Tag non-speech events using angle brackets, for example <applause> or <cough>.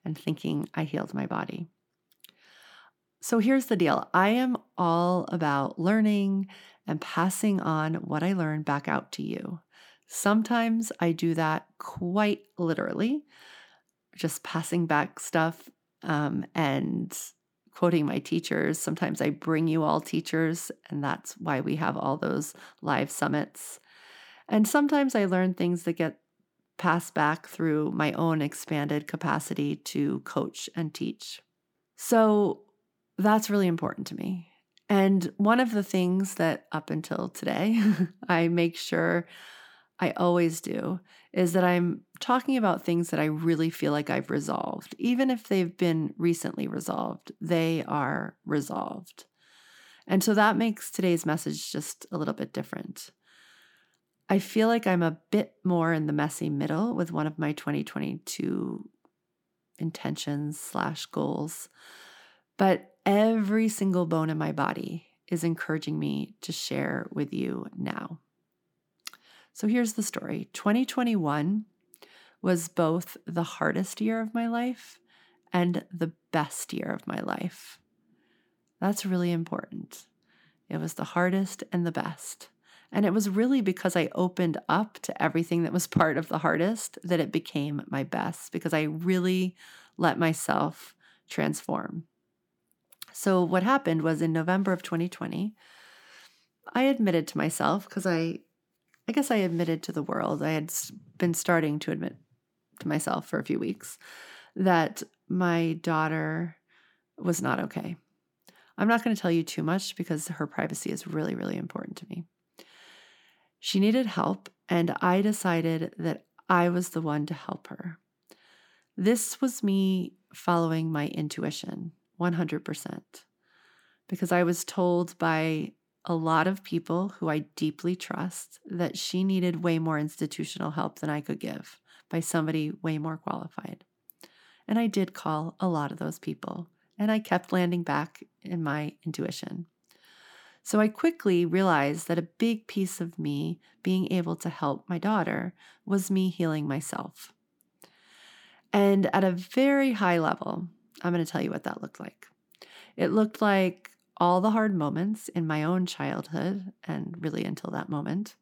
and thinking I healed my body. So here's the deal I am all about learning and passing on what I learned back out to you. Sometimes I do that quite literally, just passing back stuff um, and quoting my teachers. Sometimes I bring you all teachers, and that's why we have all those live summits. And sometimes I learn things that get passed back through my own expanded capacity to coach and teach. So that's really important to me. And one of the things that, up until today, <laughs> I make sure I always do is that I'm talking about things that I really feel like I've resolved. Even if they've been recently resolved, they are resolved. And so that makes today's message just a little bit different i feel like i'm a bit more in the messy middle with one of my 2022 intentions slash goals but every single bone in my body is encouraging me to share with you now so here's the story 2021 was both the hardest year of my life and the best year of my life that's really important it was the hardest and the best and it was really because i opened up to everything that was part of the hardest that it became my best because i really let myself transform. So what happened was in November of 2020, i admitted to myself cuz i i guess i admitted to the world, i had been starting to admit to myself for a few weeks that my daughter was not okay. I'm not going to tell you too much because her privacy is really really important to me. She needed help, and I decided that I was the one to help her. This was me following my intuition 100%, because I was told by a lot of people who I deeply trust that she needed way more institutional help than I could give by somebody way more qualified. And I did call a lot of those people, and I kept landing back in my intuition. So, I quickly realized that a big piece of me being able to help my daughter was me healing myself. And at a very high level, I'm going to tell you what that looked like. It looked like all the hard moments in my own childhood, and really until that moment,